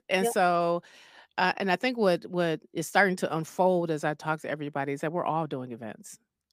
and yeah. so uh, and I think what what is starting to unfold as I talk to everybody is that we're all doing events